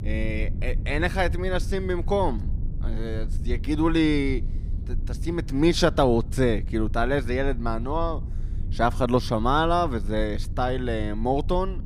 אין לך את מי לשים במקום. אז יגידו לי, ת, תשים את מי שאתה רוצה. כאילו, תעלה איזה ילד מהנוער. שאף אחד לא שמע עליו, וזה סטייל uh, מורטון,